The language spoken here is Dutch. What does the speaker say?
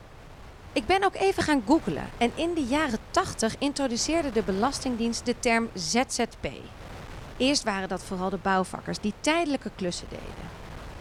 Ik ben ook even gaan googlen. En in de jaren tachtig introduceerde de Belastingdienst de term ZZP. Eerst waren dat vooral de bouwvakkers die tijdelijke klussen deden.